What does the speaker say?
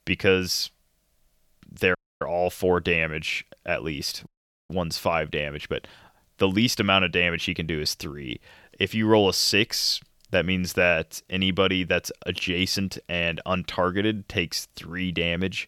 because they're all four damage at least, one's five damage, but the least amount of damage he can do is three. If you roll a six, that means that anybody that's adjacent and untargeted takes three damage